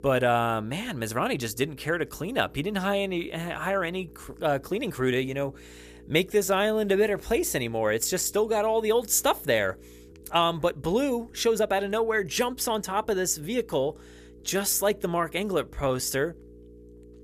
but uh man Mizrani just didn't care to clean up he didn't hire any hire any cr- uh, cleaning crew to you know make this island a better place anymore it's just still got all the old stuff there um, but blue shows up out of nowhere, jumps on top of this vehicle, just like the Mark Engler poster